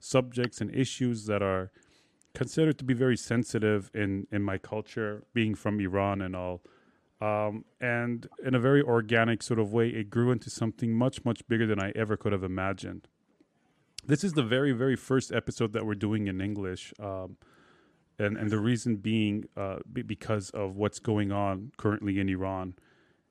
subjects and issues that are considered to be very sensitive in, in my culture, being from Iran and all. Um, and in a very organic sort of way, it grew into something much, much bigger than I ever could have imagined. This is the very, very first episode that we're doing in English. Um, and, and the reason being uh, b- because of what's going on currently in Iran